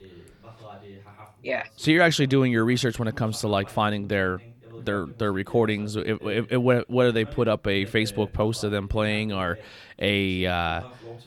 yeah, so you're actually doing your research when it comes to like finding their their their recordings whether they put up a Facebook post of them playing or a uh,